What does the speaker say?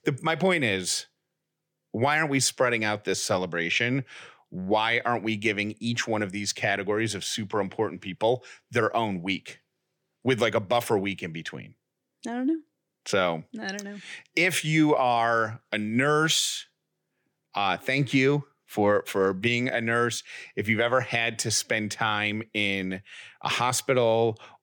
the, my point is why aren't we spreading out this celebration why aren't we giving each one of these categories of super important people their own week with like a buffer week in between i don't know so i don't know if you are a nurse uh thank you for, for being a nurse. If you've ever had to spend time in a hospital